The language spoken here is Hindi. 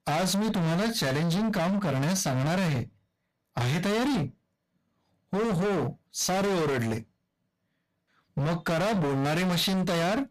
आज मी तुम्हाला चॅलेंजिंग काम करण्यास सांगणार आहे तयारी हो हो सारे ओरडले मग करा बोलणारे मशीन तयार